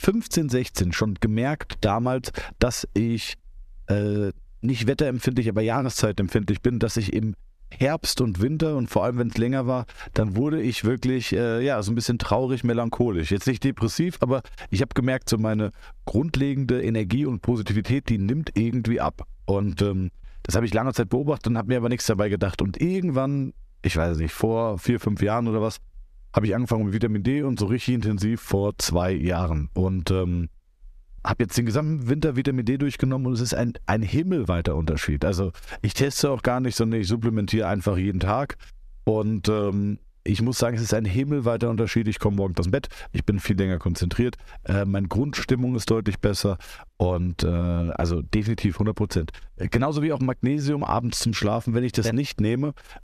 15, 16 schon gemerkt damals, dass ich äh, nicht wetterempfindlich, aber jahreszeitempfindlich bin, dass ich im Herbst und Winter und vor allem, wenn es länger war, dann wurde ich wirklich, äh, ja, so ein bisschen traurig, melancholisch. Jetzt nicht depressiv, aber ich habe gemerkt, so meine grundlegende Energie und Positivität, die nimmt irgendwie ab. Und... Ähm, das habe ich lange Zeit beobachtet und habe mir aber nichts dabei gedacht. Und irgendwann, ich weiß nicht, vor vier, fünf Jahren oder was, habe ich angefangen mit Vitamin D und so richtig intensiv vor zwei Jahren. Und ähm, habe jetzt den gesamten Winter Vitamin D durchgenommen und es ist ein, ein himmelweiter Unterschied. Also ich teste auch gar nicht, sondern ich supplementiere einfach jeden Tag. Und ähm, ich muss sagen, es ist ein himmelweiter Unterschied. Ich komme morgens aus dem Bett, ich bin viel länger konzentriert, äh, meine Grundstimmung ist deutlich besser. Und äh, also definitiv 100%. Genauso wie auch Magnesium abends zum Schlafen. Wenn ich das Denn. nicht nehme,